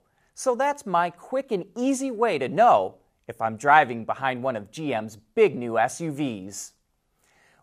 So that's my quick and easy way to know if I'm driving behind one of GM's big new SUVs.